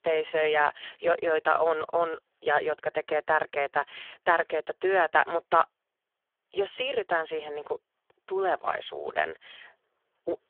jo- joita on, on ja jotka tekee tärkeää tärkeätä työtä. Mutta jos siirrytään siihen niin kuin tulevaisuuden.